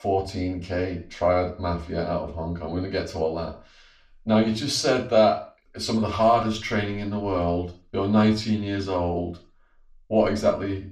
14k triad mafia out of hong kong. we're going to get to all that. now, you just said that, some of the hardest training in the world. You're 19 years old. What exactly